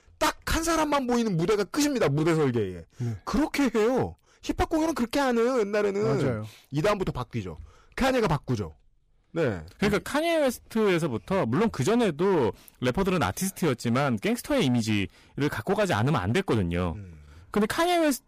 딱한 사람만 보이는 무대가 끝입니다. 무대 설계 에 네. 그렇게 해요. 힙합 공연은 그렇게 안 해요. 옛날에는. 맞아요. 이 다음부터 바뀌죠. 카네가 바꾸죠. 네. 그러니까 음. 카니예 웨스트에서부터 물론 그 전에도 래퍼들은 아티스트였지만 갱스터의 이미지를 갖고 가지 않으면 안 됐거든요. 음. 근데 카니예